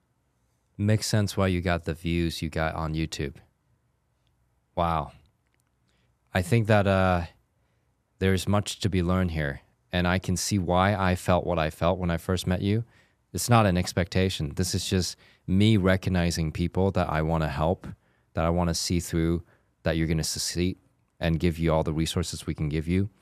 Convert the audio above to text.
Makes sense why you got the views you got on YouTube. Wow. I think that uh, there's much to be learned here. And I can see why I felt what I felt when I first met you. It's not an expectation, this is just me recognizing people that I wanna help, that I wanna see through that you're gonna succeed and give you all the resources we can give you.